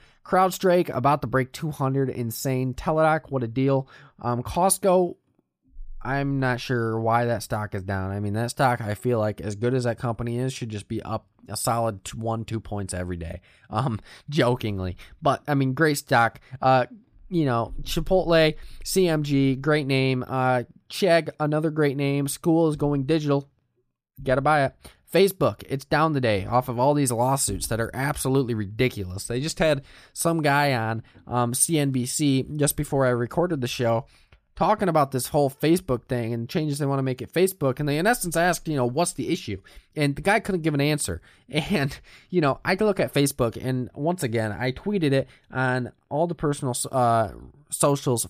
CrowdStrike about to break 200 insane Teledoc what a deal um, Costco I'm not sure why that stock is down I mean that stock I feel like as good as that company is should just be up a solid two, one two points every day um jokingly but I mean great stock uh you know Chipotle CMG great name uh Chegg another great name school is going digital gotta buy it. Facebook, it's down the day off of all these lawsuits that are absolutely ridiculous. They just had some guy on um, CNBC just before I recorded the show talking about this whole Facebook thing and changes they want to make at Facebook. And they, in essence, asked, you know, what's the issue? And the guy couldn't give an answer. And, you know, I could look at Facebook and once again, I tweeted it on all the personal uh, socials